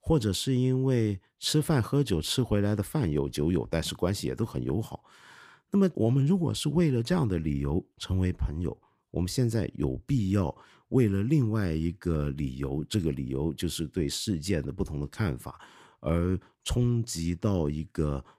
或者是因为吃饭喝酒吃回来的饭有酒有，但是关系也都很友好。那么，我们如果是为了这样的理由成为朋友，我们现在有必要为了另外一个理由，这个理由就是对事件的不同的看法，而冲击到一个